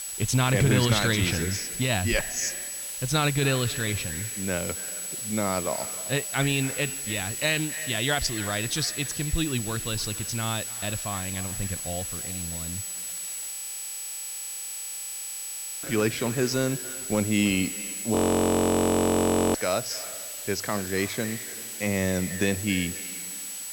it's not a good illustration yeah yes it's not a good illustration. No, not at all. It, I mean, it, yeah, and yeah, you're absolutely right. It's just it's completely worthless. Like it's not edifying. I don't think at all for anyone. manipulation on his end when he when discuss his congregation, and then he